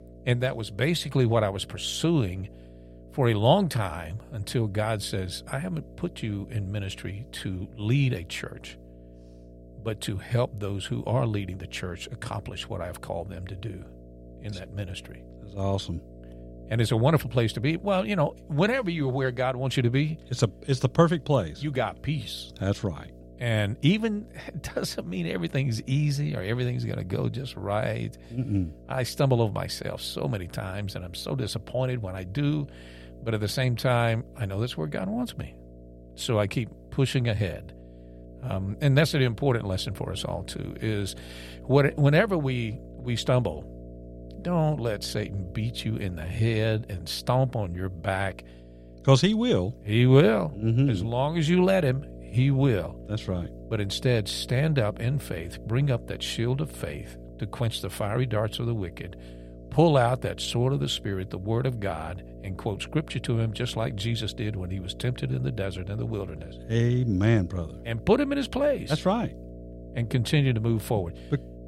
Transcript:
And that was basically what I was pursuing for a long time until God says, "I haven't put you in ministry to lead a church, but to help those who are leading the church accomplish what I have called them to do in that's, that ministry." That's awesome and it's a wonderful place to be well you know whenever you're where god wants you to be it's a it's the perfect place you got peace that's right and even it doesn't mean everything's easy or everything's gonna go just right Mm-mm. i stumble over myself so many times and i'm so disappointed when i do but at the same time i know that's where god wants me so i keep pushing ahead um, and that's an important lesson for us all too is what, whenever we we stumble don't let Satan beat you in the head and stomp on your back, cuz he will. He will. Mm-hmm. As long as you let him, he will. That's right. But instead, stand up in faith, bring up that shield of faith to quench the fiery darts of the wicked. Pull out that sword of the spirit, the word of God, and quote scripture to him just like Jesus did when he was tempted in the desert and the wilderness. Amen, brother. And put him in his place. That's right. And continue to move forward. But-